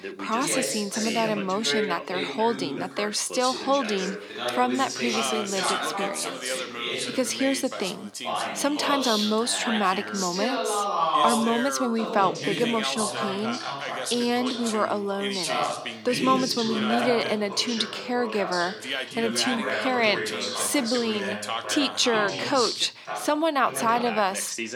processing some of that emotion that they're holding, that they're still holding from that previously lived experience. Because here's the thing sometimes our most traumatic moments are moments when we felt big emotional pain and we were alone in it. Those moments when we needed an attuned caregiver, an attuned parent, sibling, teacher, coach, someone outside of us